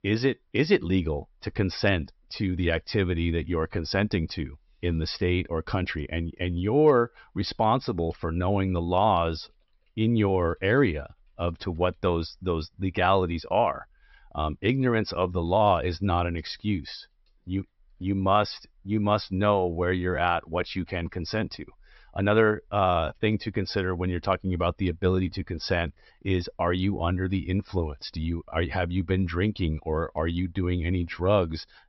is it Is it legal to consent to the activity that you are consenting to in the state or country? And and you're responsible for knowing the laws in your area of to what those those legalities are. Um, ignorance of the law is not an excuse. You you must. You must know where you're at, what you can consent to. Another uh, thing to consider when you're talking about the ability to consent is: Are you under the influence? Do you are, have you been drinking, or are you doing any drugs